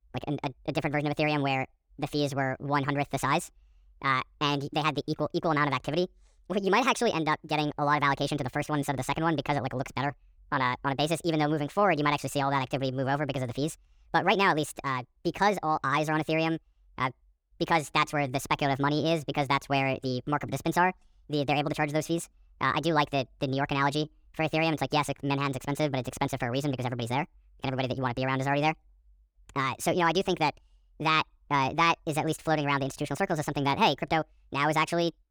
like a, a different version of Ethereum where. The fees were one hundredth the size, uh, and they had the equal equal amount of activity. Well, you might actually end up getting a lot of allocation to the first one instead of the second one because it like looks better on a on a basis, even though moving forward, you might actually see all that activity move over because of the fees. But right now, at least uh, because all eyes are on Ethereum, uh, because that's where the speculative money is, because that's where the market participants are. The, they're able to charge those fees. Uh, I do like the the New York analogy for Ethereum. It's like, yes, it, Manhattan's expensive, but it's expensive for a reason because everybody's there and everybody that you want to be around is already there. Uh, so, you know, I do think that that uh, that is at least floating around the institutional circles as something that, hey, crypto now is actually